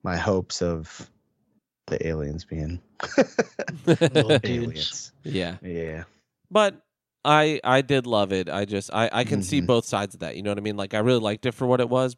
my hopes of the aliens being aliens. Yeah, yeah, but. I I did love it. I just I I can mm-hmm. see both sides of that. You know what I mean? Like I really liked it for what it was,